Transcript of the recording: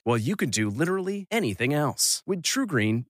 while well, you can do literally anything else. With True Green,